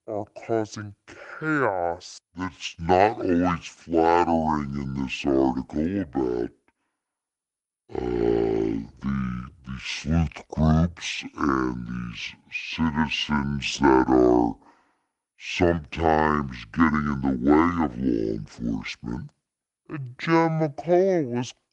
are causing chaos. That's not always flattering in this article about uh, the the sleuth groups and these citizens that are sometimes getting in the way of law enforcement joe mccullough was